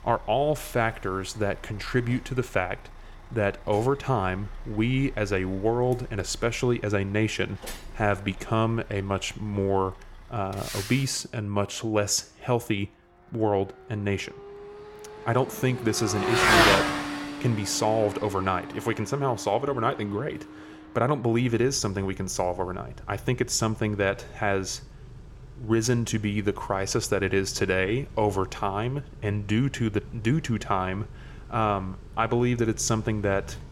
are all factors that contribute to the fact that over time, we as a world and especially as a nation have become a much more uh, obese and much less healthy world and nation. I don't think this is an issue that can be solved overnight. If we can somehow solve it overnight, then great. But I don't believe it is something we can solve overnight. I think it's something that has risen to be the crisis that it is today over time, and due to the due to time, um, I believe that it's something that